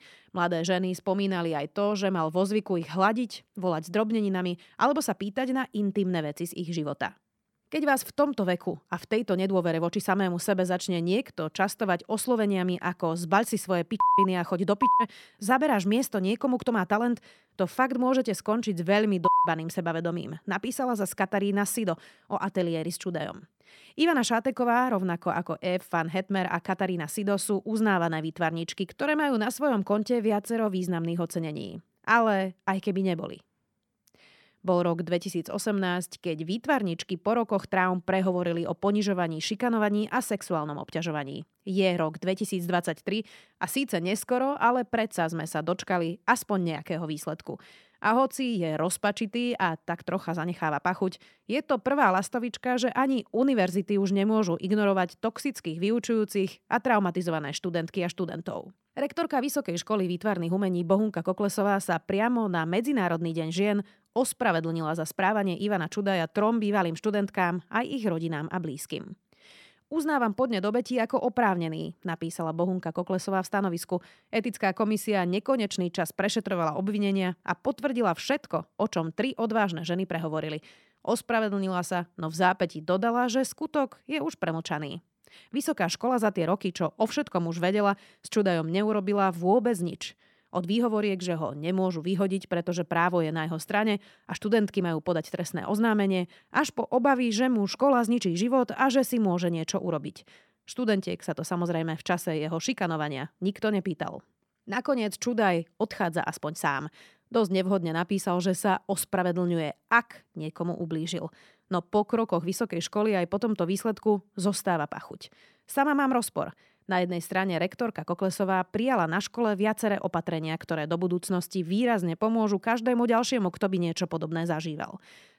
Mladé ženy spomínali aj to, že mal vo zvyku ich hladiť, volať zdrobneninami alebo sa pýtať na intimné veci z ich života. Keď vás v tomto veku a v tejto nedôvere voči samému sebe začne niekto častovať osloveniami ako zbal si svoje pičiny a choď do piče, zaberáš miesto niekomu, kto má talent, to fakt môžete skončiť s veľmi dobaným sebavedomím, napísala za Katarína Sido o ateliéri s čudajom. Ivana Šáteková, rovnako ako E. Fan Hetmer a Katarína Sido sú uznávané výtvarničky, ktoré majú na svojom konte viacero významných ocenení. Ale aj keby neboli. Bol rok 2018, keď výtvarničky po rokoch traum prehovorili o ponižovaní, šikanovaní a sexuálnom obťažovaní. Je rok 2023 a síce neskoro, ale predsa sme sa dočkali aspoň nejakého výsledku. A hoci je rozpačitý a tak trocha zanecháva pachuť, je to prvá lastovička, že ani univerzity už nemôžu ignorovať toxických vyučujúcich a traumatizované študentky a študentov. Rektorka Vysokej školy výtvarných umení Bohunka Koklesová sa priamo na Medzinárodný deň žien ospravedlnila za správanie Ivana Čudaja trom bývalým študentkám aj ich rodinám a blízkym. Uznávam podne dobetí ako oprávnený, napísala Bohunka Koklesová v stanovisku. Etická komisia nekonečný čas prešetrovala obvinenia a potvrdila všetko, o čom tri odvážne ženy prehovorili. Ospravedlnila sa, no v zápäti dodala, že skutok je už premočaný. Vysoká škola za tie roky, čo o všetkom už vedela, s Čudajom neurobila vôbec nič. Od výhovoriek, že ho nemôžu vyhodiť, pretože právo je na jeho strane a študentky majú podať trestné oznámenie, až po obavy, že mu škola zničí život a že si môže niečo urobiť. Študentiek sa to samozrejme v čase jeho šikanovania nikto nepýtal. Nakoniec Čudaj odchádza aspoň sám. Dosť nevhodne napísal, že sa ospravedlňuje, ak niekomu ublížil. No po krokoch vysokej školy aj po tomto výsledku zostáva pachuť. Sama mám rozpor. Na jednej strane rektorka Koklesová prijala na škole viaceré opatrenia, ktoré do budúcnosti výrazne pomôžu každému ďalšiemu, kto by niečo podobné zažíval.